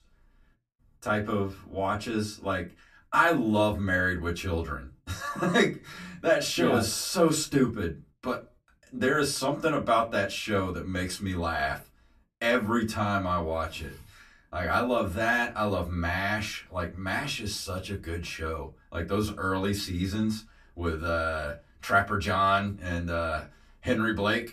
type of watches. Like, I love Married with Children. Like, that show is so stupid, but there is something about that show that makes me laugh every time I watch it like i love that i love mash like mash is such a good show like those early seasons with uh trapper john and uh henry blake